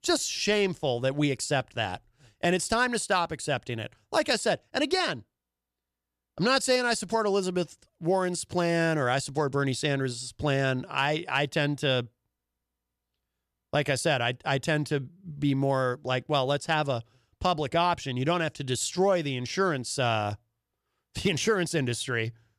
just shameful that we accept that and it's time to stop accepting it like I said and again I'm not saying I support Elizabeth Warren's plan or I support Bernie Sanders plan I I tend to like I said I I tend to be more like well let's have a public option you don't have to destroy the insurance uh the insurance industry